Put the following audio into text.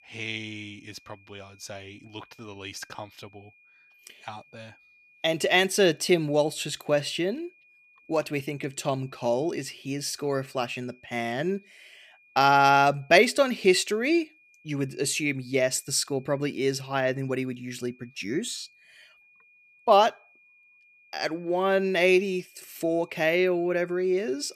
He is probably, I would say, looked the least comfortable out there. And to answer Tim Walsh's question, what do we think of Tom Cole? Is his score a flash in the pan? Uh, based on history, you would assume yes, the score probably is higher than what he would usually produce. But at 184K or whatever he is,